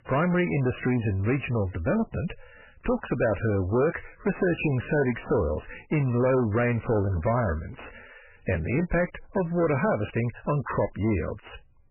Primary Industries and Regional Development, Talks about her work researching sodic soils in low rainfall environments and the impact of water harvesting on crop yields.